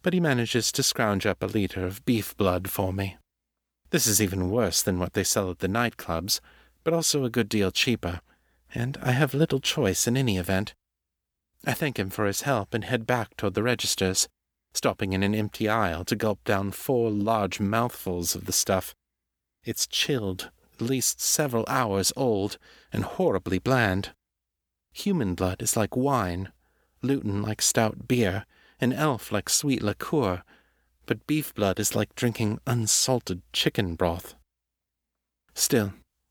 but he manages to scrounge up a liter of beef blood for me. This is even worse than what they sell at the nightclubs, but also a good deal cheaper and I have little choice in any event. I thank him for his help and head back toward the registers, stopping in an empty aisle to gulp down four large mouthfuls of the stuff. It's chilled. At least several hours old and horribly bland, human blood is like wine, luten like stout beer, and elf like sweet liqueur, but beef blood is like drinking unsalted chicken broth. Still,